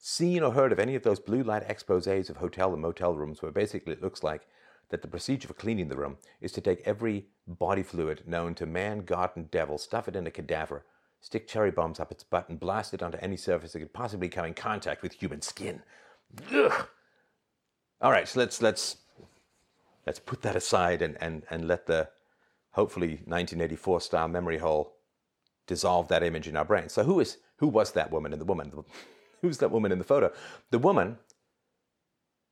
seen or heard of any of those blue-light exposes of hotel and motel rooms, where basically it looks like that the procedure for cleaning the room is to take every body fluid known to man, God, and devil, stuff it in a cadaver stick cherry bombs up its butt and blast it onto any surface that could possibly come in contact with human skin. Ugh. All right, so let's, let's, let's put that aside and, and, and let the hopefully 1984 style memory hole dissolve that image in our brains. So who, is, who was that woman in the woman? Who's that woman in the photo? The woman